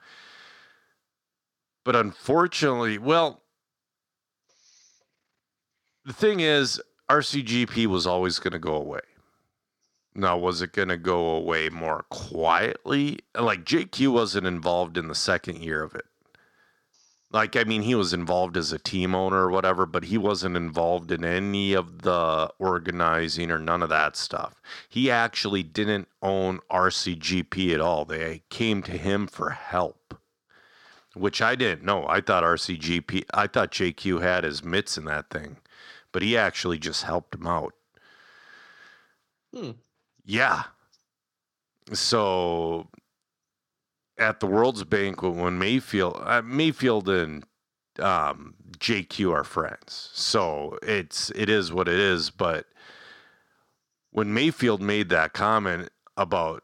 But unfortunately, well, the thing is, RCGP was always going to go away. Now, was it gonna go away more quietly? Like JQ wasn't involved in the second year of it. Like, I mean, he was involved as a team owner or whatever, but he wasn't involved in any of the organizing or none of that stuff. He actually didn't own RCGP at all. They came to him for help, which I didn't know. I thought RCGP I thought JQ had his mitts in that thing, but he actually just helped him out. Hmm yeah so at the world's bank when mayfield uh, mayfield and um j.q are friends so it's it is what it is but when mayfield made that comment about